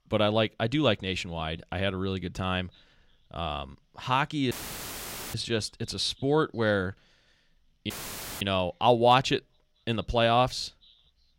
but I like I do like nationwide I had a really good time um, hockey is just it's a sport where you know I'll watch it in the playoffs